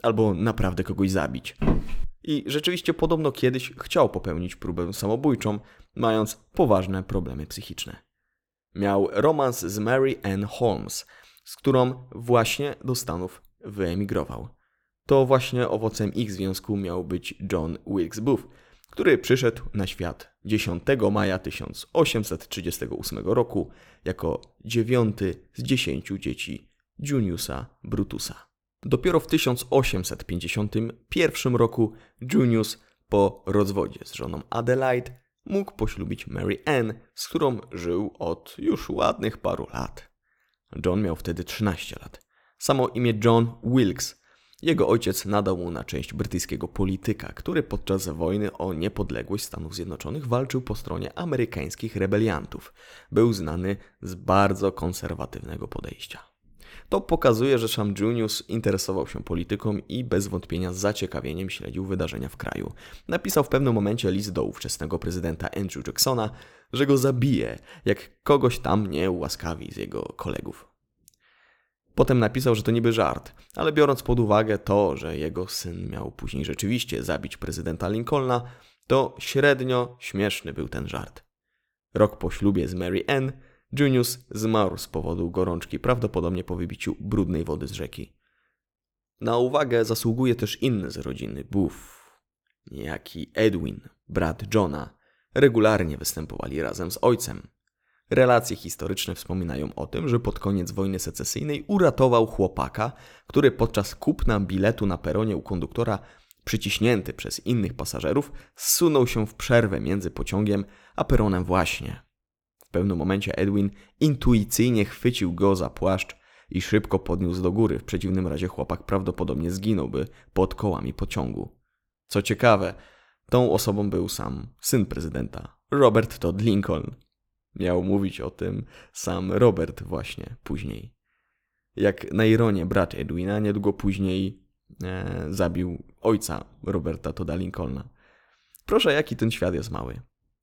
albo naprawdę kogoś zabić. I rzeczywiście podobno kiedyś chciał popełnić próbę samobójczą, mając poważne problemy psychiczne. Miał romans z Mary Ann Holmes, z którą właśnie do Stanów wyemigrował. To właśnie owocem ich związku miał być John Wilkes Booth który przyszedł na świat 10 maja 1838 roku jako dziewiąty z dziesięciu dzieci Juniusa Brutusa. Dopiero w 1851 roku Junius po rozwodzie z żoną Adelaide mógł poślubić Mary Ann, z którą żył od już ładnych paru lat. John miał wtedy 13 lat. Samo imię John Wilkes. Jego ojciec nadał mu na część brytyjskiego polityka, który podczas wojny o niepodległość Stanów Zjednoczonych walczył po stronie amerykańskich rebeliantów. Był znany z bardzo konserwatywnego podejścia. To pokazuje, że Sam Junius interesował się polityką i bez wątpienia z zaciekawieniem śledził wydarzenia w kraju. Napisał w pewnym momencie list do ówczesnego prezydenta Andrew Jacksona, że go zabije, jak kogoś tam nie ułaskawi z jego kolegów. Potem napisał, że to niby żart, ale biorąc pod uwagę to, że jego syn miał później rzeczywiście zabić prezydenta Lincolna, to średnio śmieszny był ten żart. Rok po ślubie z Mary Ann, Junius zmarł z powodu gorączki, prawdopodobnie po wybiciu brudnej wody z rzeki. Na uwagę zasługuje też inny z rodziny Buff, niejaki Edwin, brat Johna, regularnie występowali razem z ojcem. Relacje historyczne wspominają o tym, że pod koniec wojny secesyjnej uratował chłopaka, który podczas kupna biletu na peronie u konduktora, przyciśnięty przez innych pasażerów, zsunął się w przerwę między pociągiem a peronem właśnie. W pewnym momencie Edwin intuicyjnie chwycił go za płaszcz i szybko podniósł do góry, w przeciwnym razie chłopak prawdopodobnie zginąłby pod kołami pociągu. Co ciekawe, tą osobą był sam syn prezydenta Robert Todd Lincoln. Miał mówić o tym sam Robert właśnie później. Jak na ironię brat Edwina niedługo później e, zabił ojca Roberta, Toda Lincolna. Proszę, jaki ten świat jest mały.